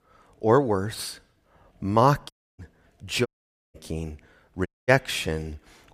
or worse mocking joke making rejection